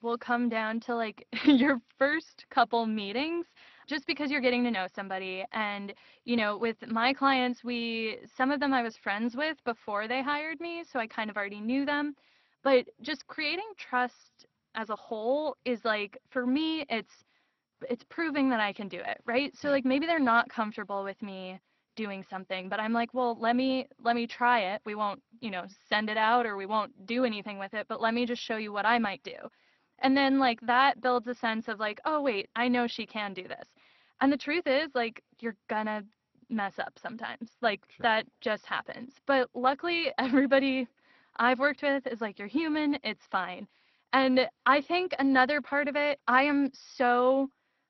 will come down to like your first couple meetings, just because you're getting to know somebody. And, you know, with my clients, we some of them I was friends with before they hired me, so I kind of already knew them but just creating trust as a whole is like for me it's it's proving that i can do it right so yeah. like maybe they're not comfortable with me doing something but i'm like well let me let me try it we won't you know send it out or we won't do anything with it but let me just show you what i might do and then like that builds a sense of like oh wait i know she can do this and the truth is like you're gonna mess up sometimes like sure. that just happens but luckily everybody I've worked with is like, you're human, it's fine. And I think another part of it, I am so